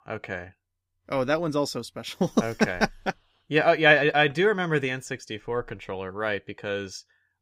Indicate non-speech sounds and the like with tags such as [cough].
Okay. Oh, that one's also special. [laughs] okay. Yeah, oh, yeah, I, I do remember the N sixty four controller, right? Because